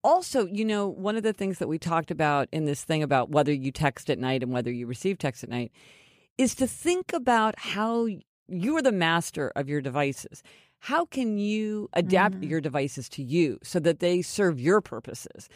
also, you know, one of the things that we talked about in this thing about whether you text at night and whether you receive text at night is to think about how you are the master of your devices how can you adapt mm-hmm. your devices to you so that they serve your purposes